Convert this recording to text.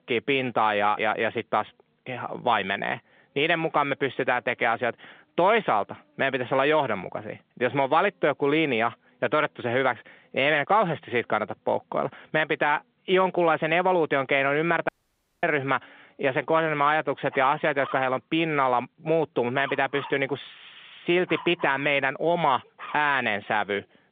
pintaan ja, ja, ja sitten taas vaimenee. Niiden mukaan me pystytään tekemään asioita. Toisaalta meidän pitäisi olla johdonmukaisia. Että jos me on valittu joku linja ja todettu se hyväksi, niin ei meidän kauheasti siitä kannata poukkoilla. Meidän pitää jonkunlaisen evoluution keinoin ymmärtää, kohderyhmä ja sen kohderyhmän ajatukset ja asiat, jotka heillä on pinnalla, muuttuu. Mutta meidän pitää pystyä niin kuin silti pitämään meidän oma äänensävy,